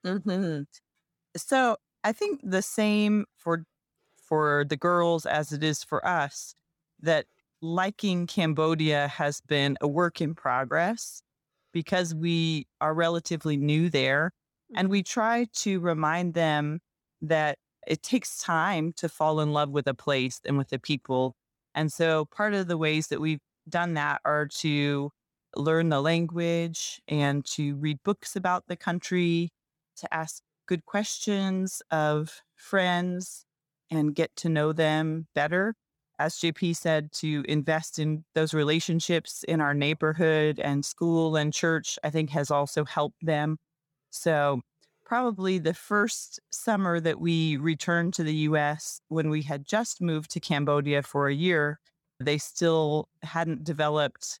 mm-hmm. So I think the same for for the girls as it is for us that. Liking Cambodia has been a work in progress because we are relatively new there. And we try to remind them that it takes time to fall in love with a place and with the people. And so, part of the ways that we've done that are to learn the language and to read books about the country, to ask good questions of friends and get to know them better. As JP said, to invest in those relationships in our neighborhood and school and church, I think has also helped them. So, probably the first summer that we returned to the US when we had just moved to Cambodia for a year, they still hadn't developed